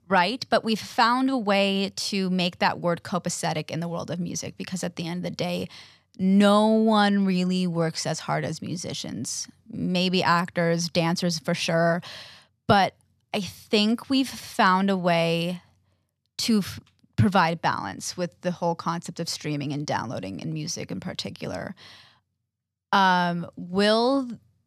right? But we've found a way to make that word copacetic in the world of music because at the end of the day, no one really works as hard as musicians. Maybe actors, dancers, for sure, but I think we've found a way to f- provide balance with the whole concept of streaming and downloading and music in particular. Um, will